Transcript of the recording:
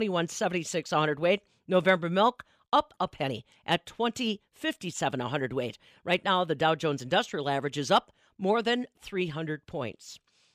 100 weight. November milk up a penny at 20.57 100 weight. Right now the Dow Jones Industrial Average is up. More than 300 points.